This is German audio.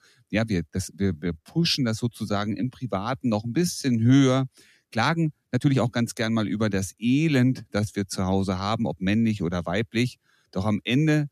Ja, wir, das, wir, wir pushen das sozusagen im Privaten noch ein bisschen höher. Klagen natürlich auch ganz gern mal über das Elend, das wir zu Hause haben, ob männlich oder weiblich. Doch am Ende